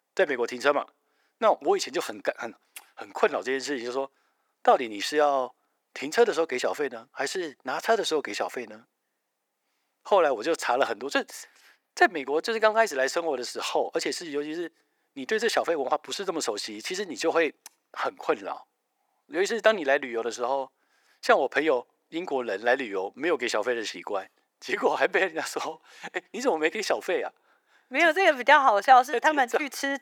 在美国停车嘛。那我以前就很感很很困扰这件事情，就是说，到底你是要停车的时候给小费呢，还是拿车的时候给小费呢？后来我就查了很多，就在美国就是刚开始来生活的时候，而且是尤其是你对这小费文化不是这么熟悉，其实你就会很困扰。尤其是当你来旅游的时候，像我朋友英国人来旅游没有给小费的习惯，结果还被人家说：“哎、欸，你怎么没给小费啊？”没有这个比较好笑，是他们去吃